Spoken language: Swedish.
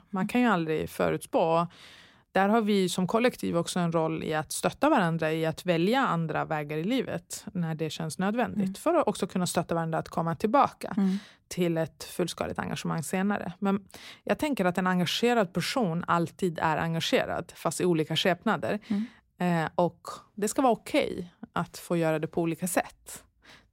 Man kan ju aldrig förutspå där har vi som kollektiv också en roll i att stötta varandra i att välja andra vägar i livet när det känns nödvändigt. Mm. För att också kunna stötta varandra att komma tillbaka mm. till ett fullskaligt engagemang senare. Men jag tänker att en engagerad person alltid är engagerad fast i olika skepnader. Mm. Och det ska vara okej okay att få göra det på olika sätt.